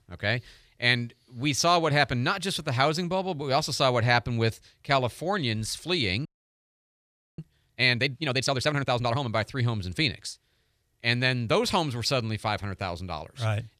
Okay. And we saw what happened not just with the housing bubble, but we also saw what happened with Californians fleeing. And they'd, you know, they'd sell their $700,000 home and buy three homes in Phoenix. And then those homes were suddenly $500,000. Right.